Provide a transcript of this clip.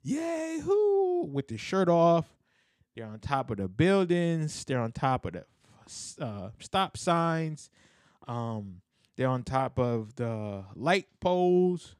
yay! Who with the shirt off, they're on top of the buildings. They're on top of the uh, stop signs. Um, they're on top of the light poles.